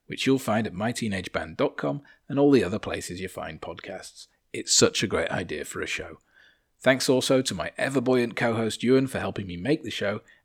which you'll find at myteenageband.com and all the other places you find podcasts. It's such a great idea for a show. Thanks also to my ever buoyant co-host Ewan for helping me make the show,